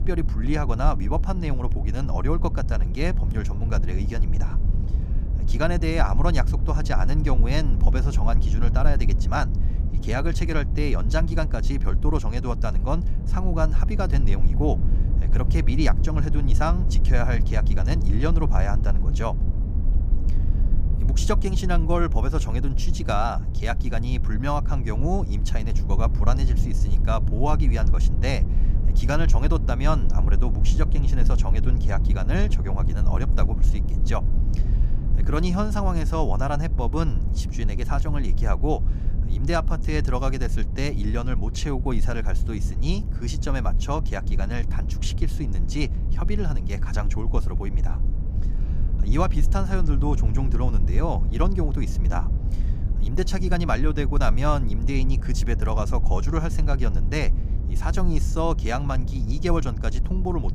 불리하거나 위법한 내용으로 보기는 어려울 것 같다는 게 법률 전문가들의 의견입니다. 기간에 대해 아무런 약속도 하지 않은 경우엔 법에서 정한 기준을 따라야 되겠지만, 계약을 체결할 때 연장 기간까지 별도로 정해두었다는 건 상호간 합의가 된 내용이고, 그렇게 미리 약정을 해둔 이상 지켜야 할 계약 기간은 1년으로 봐야 한다는 거죠. 묵시적 갱신한 걸 법에서 정해둔 취지가 계약기간이 불명확한 경우 임차인의 주거가 불안해질 수 있으니까 보호하기 위한 것인데 기간을 정해뒀다면 아무래도 묵시적 갱신에서 정해둔 계약기간을 적용하기는 어렵다고 볼수 있겠죠. 그러니 현 상황에서 원활한 해법은 집주인에게 사정을 얘기하고 임대아파트에 들어가게 됐을 때 1년을 못 채우고 이사를 갈 수도 있으니 그 시점에 맞춰 계약기간을 단축시킬 수 있는지 협의를 하는 게 가장 좋을 것으로 보입니다. 이와 비슷한 사연들도 종종 들어오는데요. 이런 경우도 있습니다. 임대차 기간이 만료되고 나면 임대인이 그 집에 들어가서 거주를 할 생각이었는데 사정이 있어 계약 만기 2개월 전까지 통보를